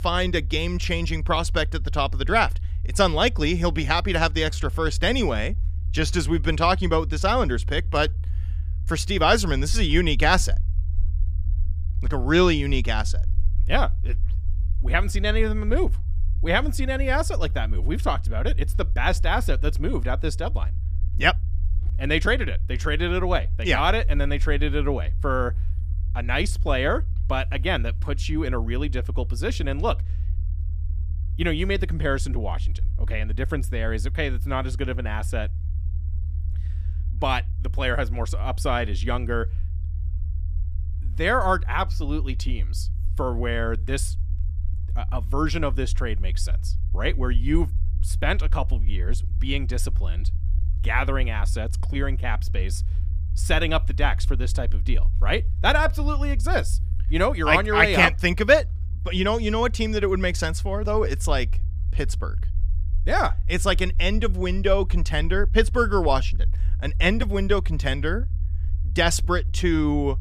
find a game-changing prospect at the top of the draft—it's unlikely he'll be happy to have the extra first anyway. Just as we've been talking about with this Islanders pick, but for Steve Eiserman, this is a unique asset, like a really unique asset. Yeah, it, we haven't seen any of them move. We haven't seen any asset like that move. We've talked about it. It's the best asset that's moved at this deadline. Yep, and they traded it. They traded it away. They yeah. got it and then they traded it away for a nice player. But again, that puts you in a really difficult position. And look, you know, you made the comparison to Washington, okay? And the difference there is okay, that's not as good of an asset, but the player has more upside, is younger. There are absolutely teams for where this, a version of this trade makes sense, right? Where you've spent a couple of years being disciplined, gathering assets, clearing cap space, setting up the decks for this type of deal, right? That absolutely exists. You know, you're I, on your I way. I can't up. think of it. But you know, you know a team that it would make sense for though. It's like Pittsburgh. Yeah. It's like an end-of-window contender, Pittsburgh or Washington. An end-of-window contender desperate to